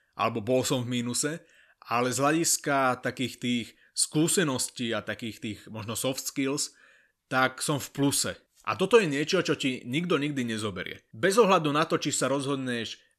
alebo bol som v mínuse, ale z hľadiska takých tých skúseností a takých tých možno soft skills, tak som v pluse. A toto je niečo, čo ti nikto nikdy nezoberie. Bez ohľadu na to, či sa rozhodneš